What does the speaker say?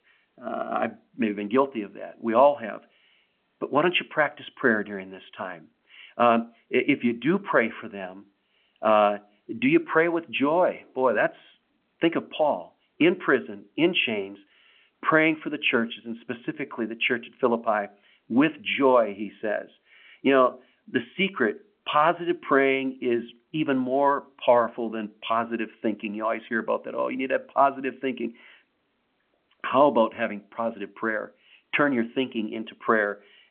i may have been guilty of that. we all have. but why don't you practice prayer during this time? Um, if you do pray for them, uh, do you pray with joy? boy, that's Think of Paul in prison, in chains, praying for the churches, and specifically the church at Philippi, with joy, he says. You know, the secret positive praying is even more powerful than positive thinking. You always hear about that. Oh, you need to have positive thinking. How about having positive prayer? Turn your thinking into prayer,